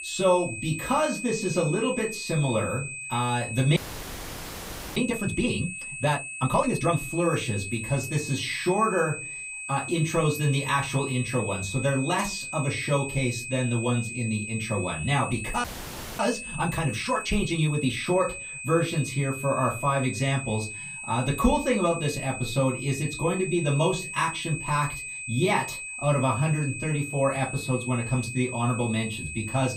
so because this is a little bit similar, uh, the main difference being that I'm calling this drum flourishes because this is shorter uh, intros than the actual intro ones, so they're less of a showcase than the ones in the intro one. Now, because I'm kind of shortchanging you with these short versions here for our five examples, uh, the cool thing about this episode is it's going to be the most action-packed yet. Out of 134 episodes when it comes to the honorable mentions, because